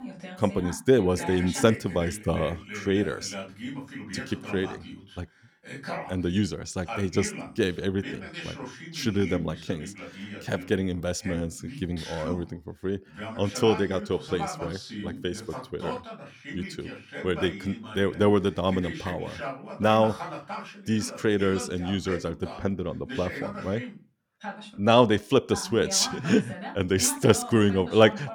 companies did was they incentivized the creators to keep creating, like, and the users, like they just gave everything, like treated them like kings, kept getting investments, giving all everything for free until they got to a place, right, like Facebook, Twitter, YouTube, where they can, they, they were the dominant power now. These creators and users are dependent on the platform, right? Now they flip the switch and they start screwing over. Like